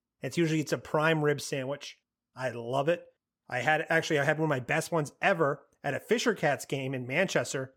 It's usually it's a prime rib sandwich. I love it. I had actually I had one of my best ones ever at a Fisher Cats game in Manchester